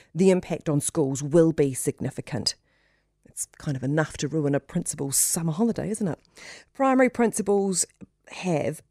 the impact on schools will be significant. It's kind of enough to ruin a principal's summer holiday, isn't it? Primary principals have